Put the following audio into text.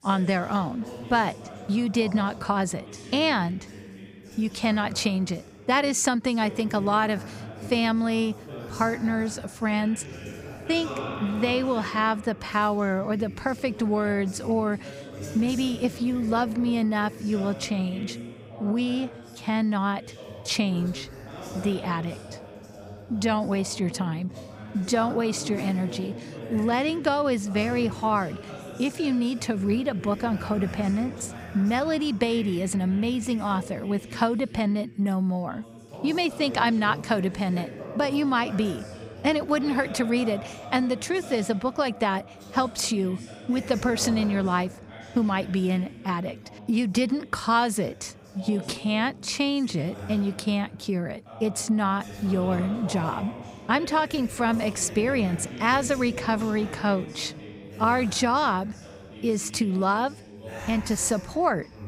on their own. But you did not cause it and you cannot change it. That is something I think a lot of family, partners, friends, Think they will have the power or the perfect words, or maybe if you love me enough, you will change. We cannot change the addict. Don't waste your time. Don't waste your energy. Letting go is very hard. If you need to read a book on codependence, Melody Beatty is an amazing author with Codependent No More. You may think I'm not codependent, but you might be. And it wouldn't hurt to read it. And the truth is, a book like that helps you with the person in your life who might be an addict. You didn't cause it. You can't change it and you can't cure it. It's not your job. I'm talking from experience as a recovery coach. Our job is to love and to support,